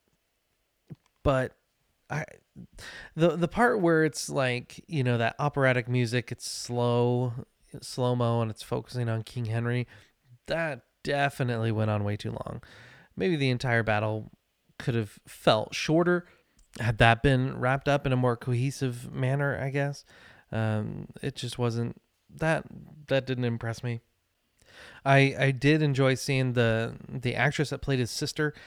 but i the the part where it's like you know that operatic music it's slow slow mo and it's focusing on king henry that definitely went on way too long maybe the entire battle could have felt shorter had that been wrapped up in a more cohesive manner i guess um it just wasn't that that didn't impress me i i did enjoy seeing the the actress that played his sister